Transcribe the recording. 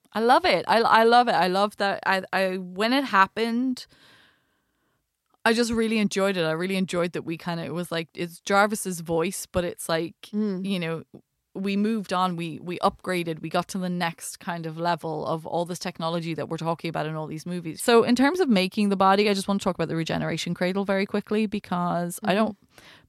i love it i, I love it i love that i i when it happened i just really enjoyed it i really enjoyed that we kind of it was like it's jarvis's voice but it's like mm. you know we moved on we we upgraded we got to the next kind of level of all this technology that we're talking about in all these movies so in terms of making the body i just want to talk about the regeneration cradle very quickly because mm-hmm. i don't